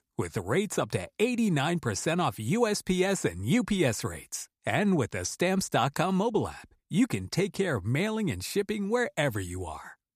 With rates up to 89% off USPS and UPS rates. And with the Stamps.com mobile app, you can take care of mailing and shipping wherever you are.